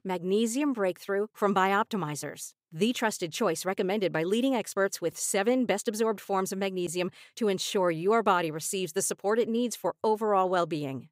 Magnesium Breakthrough from Bioptimizers. The trusted choice recommended by leading experts with seven best absorbed forms of magnesium to ensure your body receives the support it needs for overall well being.